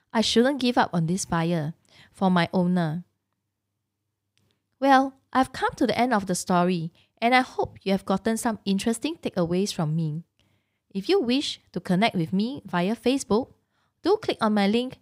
I shouldn't give up on this buyer for my owner. Well, I've come to the end of the story, and I hope you have gotten some interesting takeaways from me. If you wish to connect with me via Facebook, do click on my link